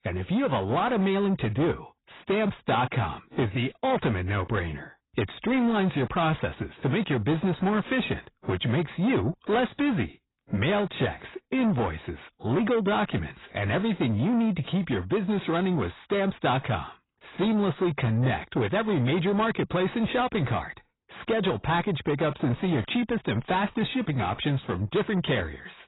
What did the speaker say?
And if you have a lot of mailing to do, Stamps.com is the ultimate no-brainer. It streamlines your processes to make your business more efficient, which makes you less busy. Mail checks, invoices, legal documents, and everything you need to keep your business running with Stamps.com seamlessly connect with every major marketplace and shopping cart. Schedule package pickups and see your cheapest and fastest shipping options from different carriers